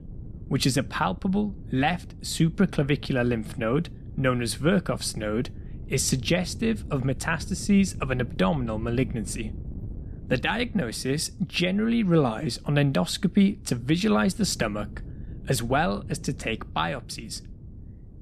which is a palpable left supraclavicular lymph node known as Virchow's node, is suggestive of metastases of an abdominal malignancy. The diagnosis generally relies on endoscopy to visualize the stomach as well as to take biopsies.